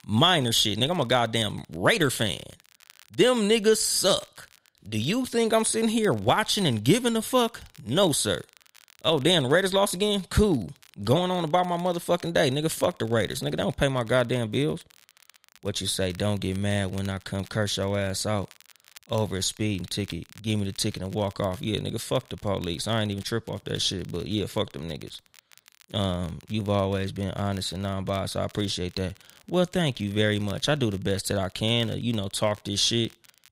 minor shit. Nigga, I'm a goddamn Raider fan. Them niggas suck. Do you think I'm sitting here watching and giving a fuck? No, sir. Oh, damn, the Raiders lost again? Cool. Going on about my motherfucking day. Nigga, fuck the Raiders. Nigga, they don't pay my goddamn bills. What you say, don't get mad when I come curse your ass out. Over a speeding ticket, give me the ticket and walk off. Yeah, nigga, fuck the police. I ain't even trip off that shit, but yeah, fuck them niggas. Um, you've always been honest and non-biased. So I appreciate that. Well, thank you very much. I do the best that I can to you know talk this shit